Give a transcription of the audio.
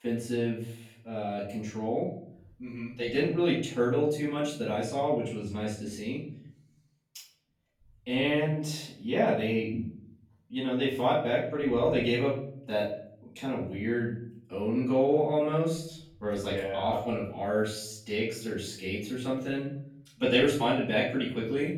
uh, control. Mm-hmm. They didn't really turtle too much that I saw, which was nice to see. And yeah, they you know they fought back pretty well they gave up that kind of weird own goal almost where it was like yeah. off one of our sticks or skates or something but they responded back pretty quickly